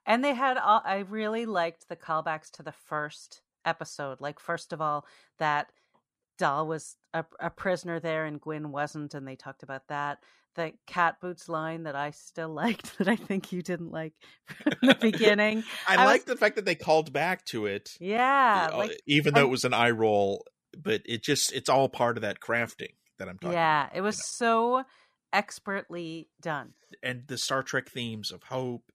And they had, all. I really liked the callbacks to the first episode. Like, first of all, that Dahl was a, a prisoner there and Gwyn wasn't. And they talked about that. The cat boots line that I still liked that I think you didn't like from the beginning. I, I like the fact that they called back to it. Yeah. You know, like, even though I, it was an eye roll, but it just, it's all part of that crafting that I'm talking Yeah. About, it was you know? so expertly done and the star trek themes of hope